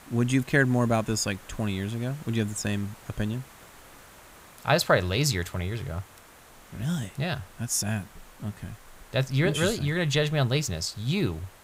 would you have cared more about this like 20 years ago? Would you have the same opinion? I was probably lazier 20 years ago. Really? Yeah. That's sad. Okay. That's you're really, you're going to judge me on laziness. You